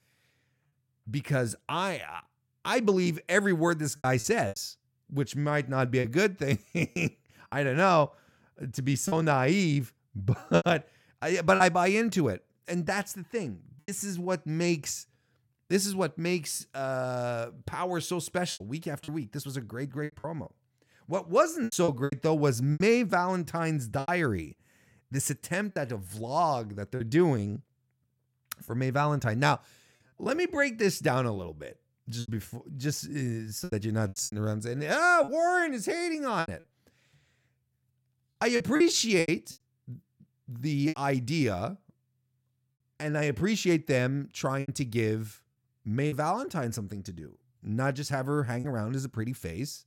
because I I believe every word this guy says, which might not be a good thing. I don't know to be so naive, but but I buy into it, and that's the thing. This is what makes this is what makes uh, power so special week after week this was a great great promo what wasn't so great though was may valentine's diary this attempt at a vlog that they're doing for may valentine now let me break this down a little bit just before just uh, so that you're not sitting around saying ah oh, warren is hating on it i appreciate the idea and i appreciate them trying to give May Valentine something to do, not just have her hang around as a pretty face,